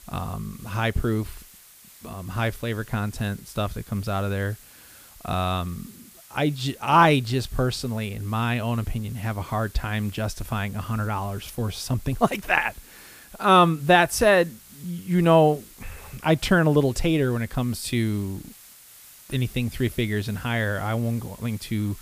um, high proof, um, high flavor content stuff that comes out of there. Um, I, j- I just personally, in my own opinion, have a hard time justifying $100 for something like that. Um, that said, you know, I turn a little tater when it comes to anything three figures and higher. i will not going to